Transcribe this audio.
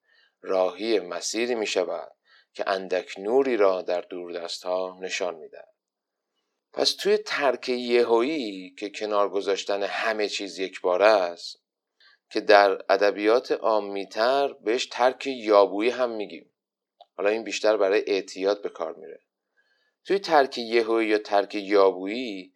راهی مسیری می شود که اندک نوری را در دور دست ها نشان می ده. پس توی ترک یهویی که کنار گذاشتن همه چیز یک است که در ادبیات عامیتر بهش ترک یابویی هم میگیم حالا این بیشتر برای اعتیاد به کار میره توی ترک یهوی یا ترک یابویی